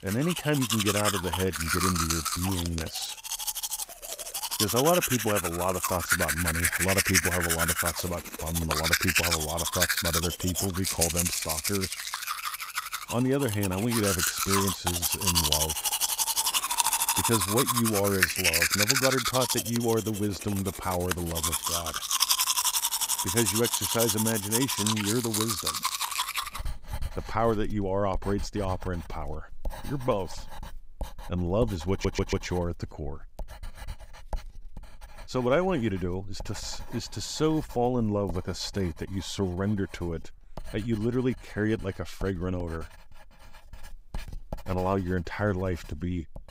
And anytime you can get out of the head and get into your beingness. Because a lot of people have a lot of thoughts about money. A lot of people have a lot of thoughts about fun. A lot of people have a lot of thoughts about other people. We call them stalkers. On the other hand, I want you to have experiences in love. Because what you are is love. Neville Goddard taught that you are the wisdom, the power, the love of God. Because you exercise imagination, you're the wisdom. The power that you are operates the operant power. You're both, and love is what you are at the core. So, what I want you to do is to is to so fall in love with a state that you surrender to it, that you literally carry it like a fragrant odor, and allow your entire life to be